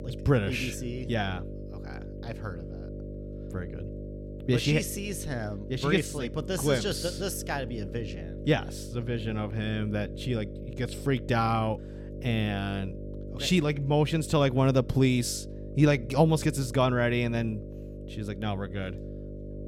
like it was british bbc yeah okay i've heard of it very good. Yeah, but she, she ha- sees him. Yeah, she briefly, gets sleep But this glimpse. is just this got to be a vision. Yes, the vision of him that she like he gets freaked out, and okay. she like motions to like one of the police. He like almost gets his gun ready, and then she's like, "No, we're good."